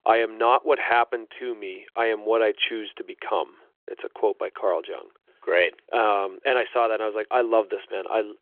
I am not what happened to me. I am what I choose to become. It's a quote by Carl Jung. Great. Um, and I saw that, and I was like, I love this man. I